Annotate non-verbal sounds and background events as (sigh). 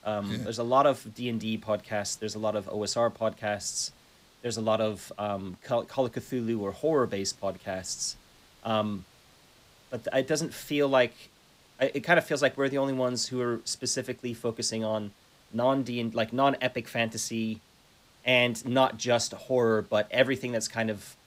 Um. (laughs) there's a lot of D&D podcasts. There's a lot of OSR podcasts. There's a lot of um, Call of Cthulhu or horror-based podcasts. Um, But it doesn't feel like, it kind of feels like we're the only ones who are specifically focusing on non like non-epic fantasy and not just horror, but everything that's kind of